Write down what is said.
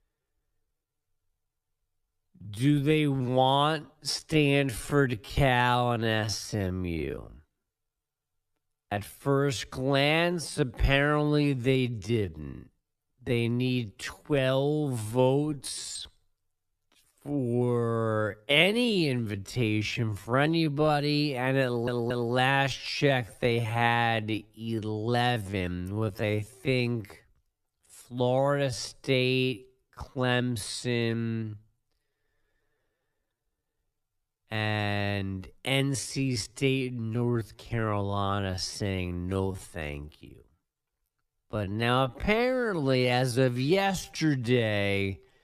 Do they want Stanford, Cal, and SMU? At first glance, apparently they didn't. They need 12 votes for any invitation for anybody. And at last check, they had 11, with I think Florida State, Clemson, and NC State and North Carolina saying no thank you. But now, apparently, as of yesterday,